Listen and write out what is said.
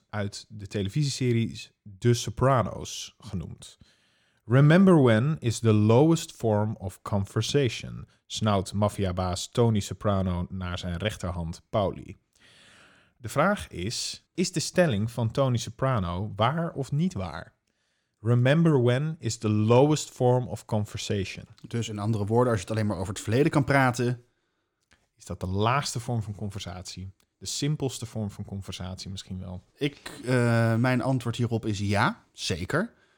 uit de televisieserie De Sopranos genoemd. Remember when is the lowest form of conversation... snout maffiabaas Tony Soprano naar zijn rechterhand Paulie. De vraag is: is de stelling van Tony Soprano waar of niet waar? Remember when is the lowest form of conversation. Dus in andere woorden, als je het alleen maar over het verleden kan praten. Is dat de laagste vorm van conversatie? De simpelste vorm van conversatie misschien wel? Ik, uh, mijn antwoord hierop is ja, zeker.